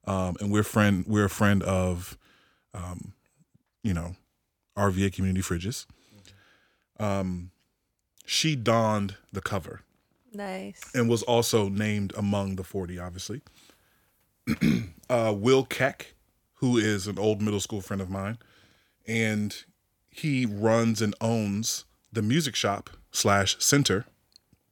um, and we're friend. We're a friend of, um, you know, RVA community fridges. Um, she donned the cover. Nice. And was also named among the forty. Obviously, uh, Will Keck, who is an old middle school friend of mine, and he runs and owns the music shop slash center